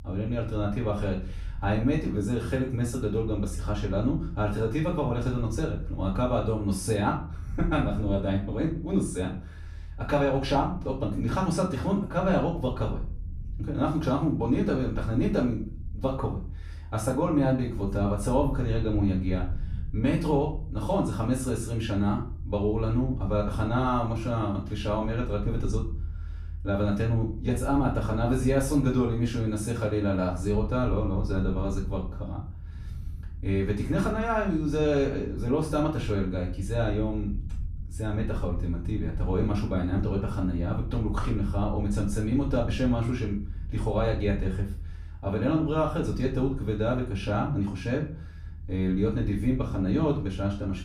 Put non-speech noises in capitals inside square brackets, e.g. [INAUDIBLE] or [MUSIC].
אבל אין לי אלטרנטיבה אחרת. האמת וזה חלק מסר גדול גם בשיחה שלנו, האלטרנטיבה כבר הולכת ונוצרת. כלומר, הקו האדום נוסע, [LAUGHS] אנחנו עדיין רואים, [LAUGHS] הוא נוסע, הקו הירוק שם, עוד פעם, נכנסת מוסד תכנון, הקו הירוק כבר קורה. Okay. אנחנו, כשאנחנו בונים אותה, מתכננים אותה, דבר קורה. הסגול מיד בעקבותיו, הצהוב כנראה גם הוא יגיע. מטרו, נכון, זה 15-20 שנה, ברור לנו, אבל התחנה, מה שהקלישאה אומרת, הרכבת הזאת, להבנתנו, יצאה מהתחנה, וזה יהיה אסון גדול אם מישהו ינסה חלילה להחזיר אותה, לא, לא, זה הדבר הזה כבר קרה. ותקנה חנייה, זה, זה לא סתם אתה שואל, גיא, כי זה היום... זה המתח האולטימטיבי, אתה רואה משהו בעיניים, אתה רואה את החנייה, ופתאום לוקחים לך או מצמצמים אותה בשם משהו שלכאורה יגיע תכף. אבל אין לנו ברירה אחרת, זאת תהיה טעות כבדה וקשה, אני חושב, להיות נדיבים בחניות בשעה שאתה